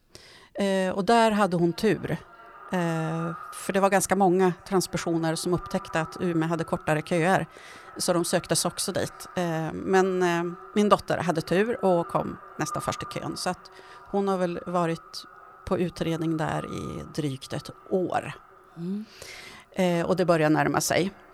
Och där hade hon tur. För det var ganska många transpersoner som upptäckte att Ume hade kortare köer. Så de söktes också dit. Men min dotter hade tur och kom nästan först i kön. Så att hon har väl varit på utredning där i drygt ett år. Mm. Och det börjar närma sig,